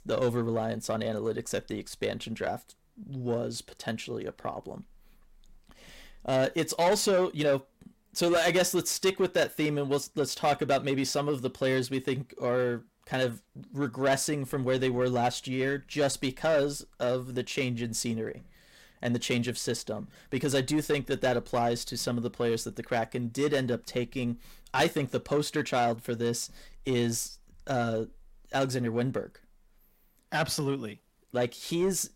the over reliance on analytics at the expansion draft was potentially a problem uh it's also you know so i guess let's stick with that theme and we'll let's talk about maybe some of the players we think are kind of regressing from where they were last year just because of the change in scenery and the change of system, because I do think that that applies to some of the players that the Kraken did end up taking. I think the poster child for this is uh, Alexander Winberg. Absolutely. Like his,